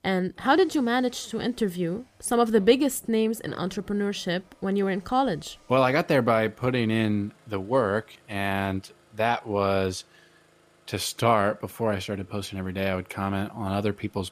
and how did you manage to interview some of the biggest names in entrepreneurship when you were in college well i got there by putting in the work and that was to start, before I started posting every day, I would comment on other people's